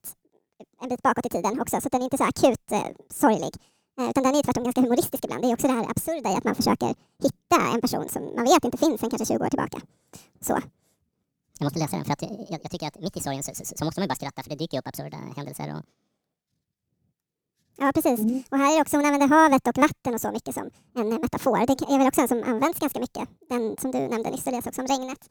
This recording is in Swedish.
en bit bakåt i tiden också, så den är inte så akut eh, sorglig. Eh, utan den är tvärtom ganska humoristisk ibland. Det är också det här absurda i att man försöker hitta en person som man vet inte finns än kanske 20 år tillbaka. Så. Jag måste läsa den, för att, jag, jag tycker att mitt i sorgen så, så, så måste man ju bara skratta, för det dyker ju upp absurda händelser. Och... Ja, precis. Mm. Och här är det också... Hon använder havet och vatten och så mycket som en metafor. Det är väl också en som används ganska mycket. Den som du nämnde nyss, läser också om regnet.